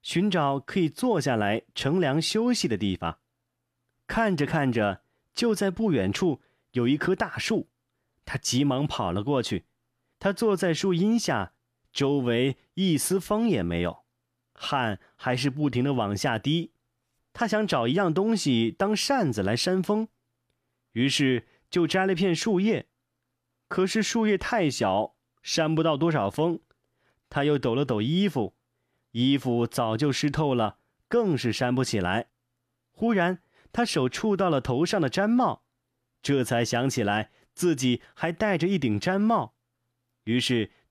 寻找可以坐下来乘凉休息的地方，看着看着，就在不远处有一棵大树，他急忙跑了过去。他坐在树荫下，周围一丝风也没有，汗还是不停的往下滴。他想找一样东西当扇子来扇风，于是就摘了片树叶，可是树叶太小，扇不到多少风。他又抖了抖衣服。衣服早就湿透了，更是扇不起来。忽然，他手触到了头上的毡帽，这才想起来自己还戴着一顶毡帽，于是